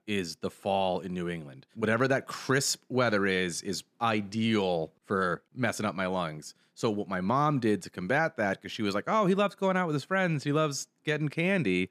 is the fall in New England. Whatever that crisp weather is, is ideal for messing up my lungs. So what my mom did to combat that, because she was like, Oh, he loves going out with his friends, he loves getting candy.